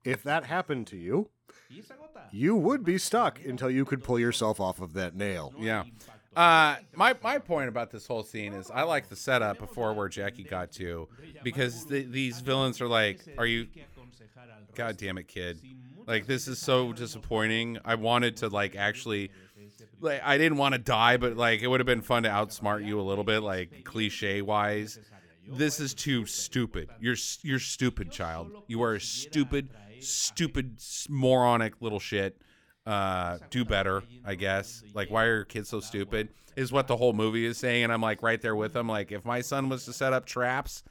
if that happened to you, you would be stuck until you could pull yourself off of that nail. Yeah. Uh, my my point about this whole scene is, I like the setup before where Jackie got to, because the, these villains are like, are you? God damn it, kid! Like this is so disappointing. I wanted to like actually. Like, I didn't want to die, but like it would have been fun to outsmart you a little bit, like cliche wise. This is too stupid. You're you're stupid child. You are a stupid, stupid moronic little shit. Uh, do better, I guess. Like why are your kids so stupid? Is what the whole movie is saying, and I'm like right there with them. Like if my son was to set up traps,